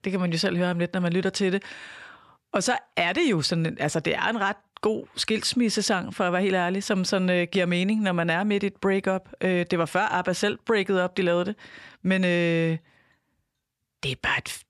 det kan man jo selv høre om lidt, når man lytter til det. Og så er det jo sådan... Altså, det er en ret god skilsmisse-sang, for at være helt ærlig, som sådan øh, giver mening, når man er midt i et breakup. Øh, det var før ABBA selv breaket op, de lavede det. Men øh, det er bare et,